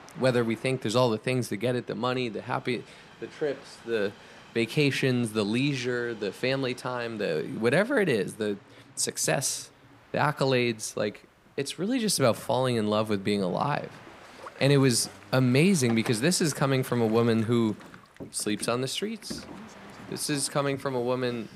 Whether we think there's all the things to get it the money, the happy, the trips, the vacations, the leisure, the family time, the whatever it is, the success, the accolades like, it's really just about falling in love with being alive. And it was amazing because this is coming from a woman who sleeps on the streets. This is coming from a woman